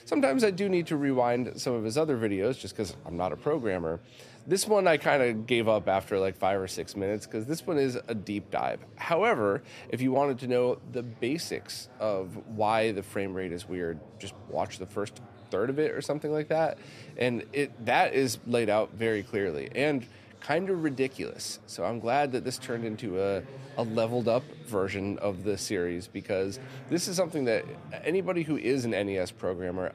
sometimes i do need to rewind some of his other videos just cuz i'm not a programmer this one i kind of Gave up after like five or six minutes because this one is a deep dive. However, if you wanted to know the basics of why the frame rate is weird, just watch the first third of it or something like that. And it that is laid out very clearly and kind of ridiculous. So I'm glad that this turned into a a leveled up version of the series because this is something that anybody who is an NES programmer,